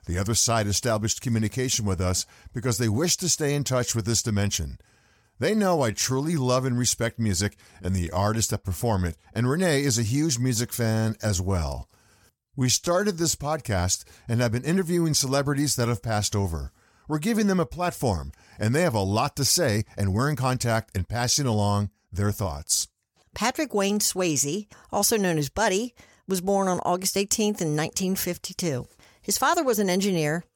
The other side established communication with us because they wish to stay in touch with this dimension. They know I truly love and respect music and the artists that perform it, and Renee is a huge music fan as well. We started this podcast and have been interviewing celebrities that have passed over. We're giving them a platform, and they have a lot to say, and we're in contact and passing along their thoughts. Patrick Wayne Swayze, also known as Buddy, was born on august eighteenth, in nineteen fifty two. His father was an engineer